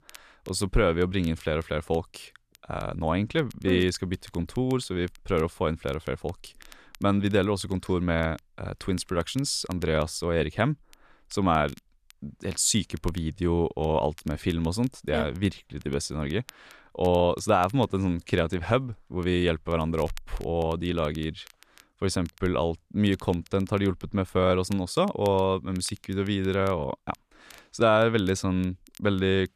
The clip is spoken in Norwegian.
Og så prøver vi å bringe inn flere og flere folk eh, nå, egentlig. Vi skal bytte kontor, så vi prøver å få inn flere og flere folk. Men vi deler også kontor med uh, Twins Productions, Andreas og Erik Hem, som er helt syke på video og alt med film og sånt. De er ja. virkelig de beste i Norge. Og, så det er på en måte en sånn kreativ hub hvor vi hjelper hverandre opp. Og de lager f.eks. alt Mye content har de hjulpet med før, og sånn også. Og med musikkvideoer videre. Og, ja. Så det er veldig Sånn, veldig